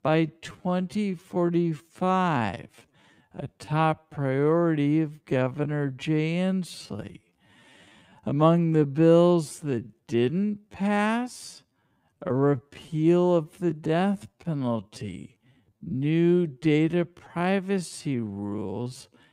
by 2045, a top priority of Governor Jay Inslee. Among the bills that didn't pass, a repeal of the death penalty, new data privacy rules,